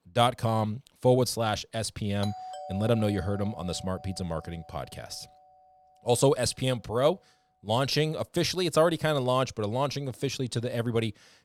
dot com forward slash SPM and let them know you heard them on the Smart Pizza Marketing Podcast. Also, SPM Pro launching officially. It's already kind of launched, but launching officially to the everybody